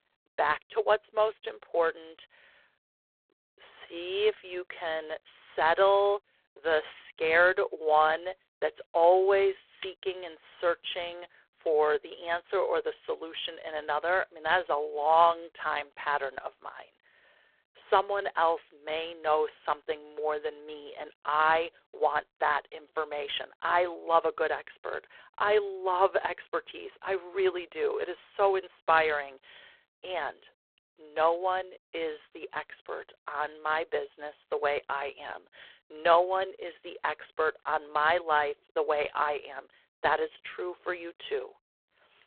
back to what's most important. See if you can settle the scared one that's always seeking and searching for the answer or the solution in another. I mean, that is a long time pattern of mine. Someone else may know something more than me, and I want that information. I love a good expert. I love expertise. I really do. It is so inspiring. And no one is the expert on my business the way I am. No one is the expert on my life the way I am. That is true for you too.